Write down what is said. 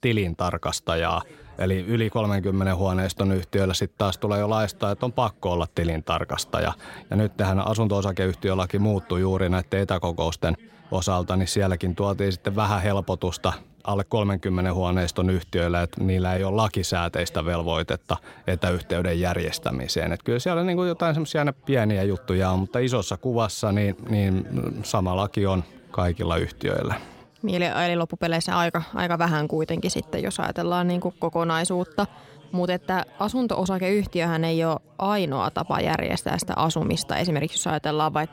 tilintarkastajaa. Eli yli 30 huoneiston yhtiöllä sitten taas tulee jo laistaa, että on pakko olla tilintarkastaja. Ja nyt tähän asunto-osakeyhtiölaki muuttuu juuri näiden etäkokousten osalta, niin sielläkin tuotiin sitten vähän helpotusta alle 30 huoneiston yhtiöillä, että niillä ei ole lakisääteistä velvoitetta etäyhteyden järjestämiseen. Että kyllä siellä on jotain pieniä juttuja on, mutta isossa kuvassa niin, niin, sama laki on kaikilla yhtiöillä. Niille eli loppupeleissä aika, aika, vähän kuitenkin sitten, jos ajatellaan niin kuin kokonaisuutta. Mutta että asunto-osakeyhtiöhän ei ole ainoa tapa järjestää sitä asumista. Esimerkiksi jos ajatellaan